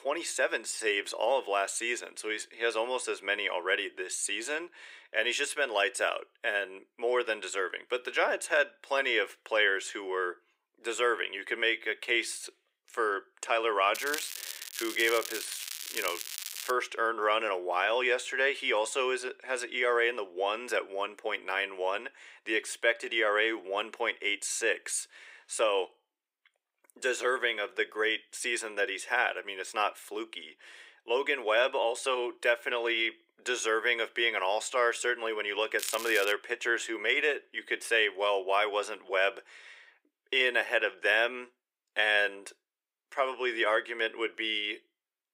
saves all of last season. So he's, he has almost as many already this season. And he's just been lights out and more than deserving. But the Giants had plenty of players who were deserving. You can make a case for Tyler Rogers, who gave up his, you know, first earned run in a while yesterday. He also is has an ERA in the ones at 1.91, the expected ERA 1.86. So, deserving of the great season that he's had. I mean, it's not fluky. Logan Webb also definitely deserving of being an All-Star, certainly when you look at some of the other pitchers who made it, you could say, well, why wasn't Webb in ahead of them? And probably the argument would be